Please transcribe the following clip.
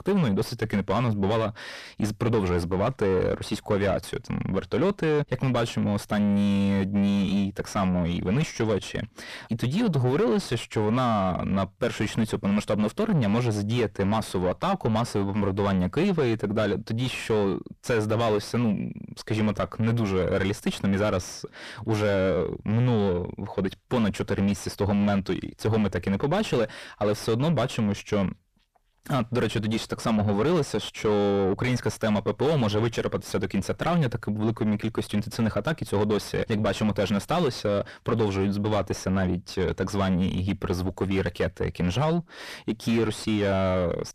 і досить таки непогано збивала і продовжує збивати російську авіацію. Там вертольоти, як ми бачимо останні дні, і так само і винищувачі. І тоді говорилося, що вона на першу річницю повномасштабного вторгнення може задіяти масову атаку, масове бомбардування Києва і так далі. Тоді що це здавалося, ну скажімо так, не дуже реалістичним, і зараз уже минуло виходить понад чотири місяці з того моменту і цього. О, ми так і не побачили, але все одно бачимо, що. А, до речі, тоді ж так само говорилося, що українська система ППО може вичерпатися до кінця травня, таки великою кількістю інтенсивних атак, і цього досі, як бачимо, теж не сталося. Продовжують збиватися навіть так звані гіперзвукові ракети кінжал, які Росія